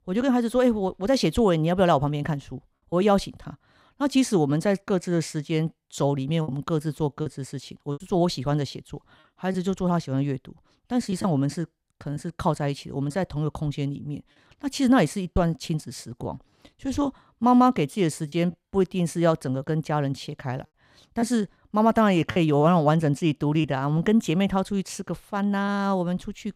我就跟孩子说：“诶、欸，我我在写作文，你要不要来我旁边看书？”我会邀请他。那即使我们在各自的时间轴里面，我们各自做各自事情，我就做我喜欢的写作，孩子就做他喜欢的阅读。但实际上，我们是可能是靠在一起，我们在同一个空间里面。那其实那也是一段亲子时光。所以说，妈妈给自己的时间不一定是要整个跟家人切开来，但是。妈妈当然也可以有完完整自己独立的啊，我们跟姐妹掏出去吃个饭呐、啊，我们出去